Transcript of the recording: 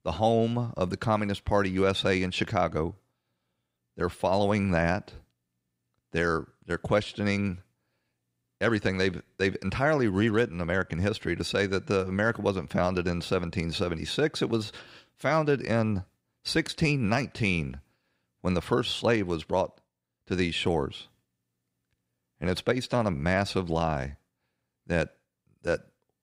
the home of the Communist Party USA in Chicago. They're following that. They're they're questioning everything. They've they've entirely rewritten American history to say that the America wasn't founded in 1776. It was founded in 1619, when the first slave was brought to these shores. And it's based on a massive lie that. That